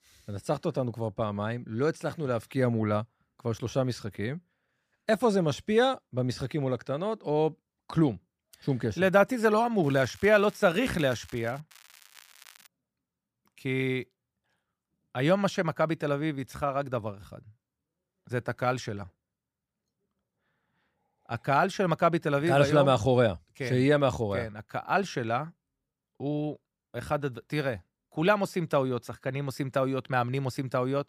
הנצחת אותנו כבר פעמיים, לא הצלחנו להפקיע מולה, כבר שלושה משחקים, איפה זה משפיע? במשחקים מול הקטנות או כלום? שום קשר. לדעתי זה לא אמור להשפיע, לא צריך להשפיע. כי היום מה שמכבי תל אביב, היא צריכה רק דבר אחד, זה את הקהל שלה. הקהל של מכבי תל אביב היום... הקהל שלה מאחוריה, כן, שיהיה מאחוריה. כן, הקהל שלה הוא אחד... תראה, כולם עושים טעויות, שחקנים עושים טעויות, מאמנים עושים טעויות,